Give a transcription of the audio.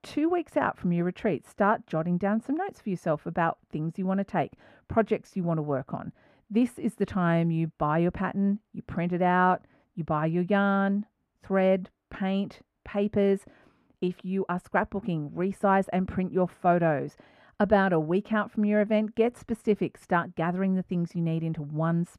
two weeks out from your retreat, start jotting down some notes for yourself about things you want to take, projects you want to work on. This is the time you buy your pattern, you print it out, you buy your yarn, thread, paint, papers. If you are scrapbooking, resize and print your photos. About a week out from your event, get specific, start gathering the things you need into one